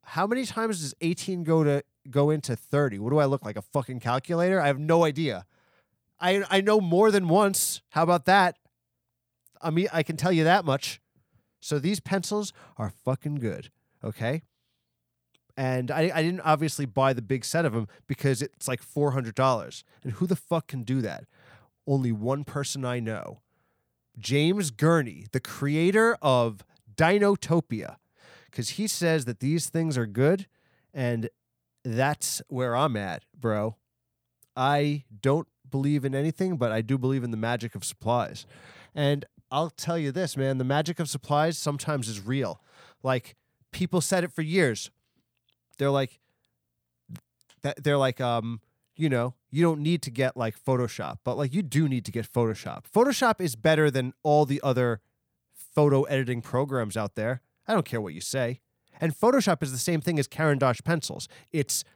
How many times does eighteen go to go into thirty? What do I look like a fucking calculator? I have no idea. I I know more than once. How about that? I mean, I can tell you that much. So these pencils are fucking good, okay? And I I didn't obviously buy the big set of them because it's like four hundred dollars, and who the fuck can do that? Only one person I know, James Gurney, the creator of DinoTopia cuz he says that these things are good and that's where i'm at bro i don't believe in anything but i do believe in the magic of supplies and i'll tell you this man the magic of supplies sometimes is real like people said it for years they're like that they're like um you know you don't need to get like photoshop but like you do need to get photoshop photoshop is better than all the other photo editing programs out there i don't care what you say and photoshop is the same thing as Caran d'Ache pencils it's